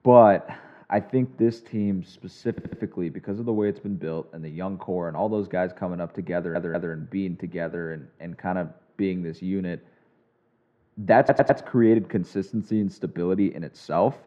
But I think this team, specifically, because of the way it's been built and the young core and all those guys coming up together and being together and, and kind of being this unit, that's created consistency and stability in itself.